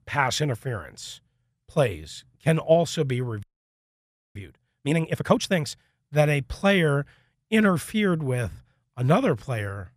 pass interference plays can also be reviewed. Meaning, if a coach thinks that a player interfered with another player,